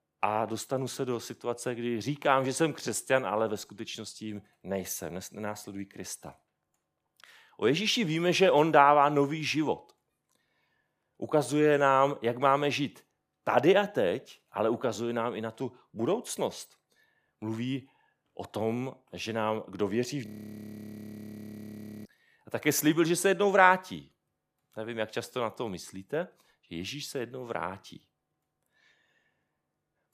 A dostanu se do situace, kdy říkám, že jsem křesťan, ale ve skutečnosti nejsem, nenásledují Krista. O Ježíši víme, že on dává nový život. Ukazuje nám, jak máme žít tady a teď, ale ukazuje nám i na tu budoucnost. Mluví o tom, že nám, kdo věří v A také slíbil, že se jednou vrátí. Nevím, jak často na to myslíte, že Ježíš se jednou vrátí.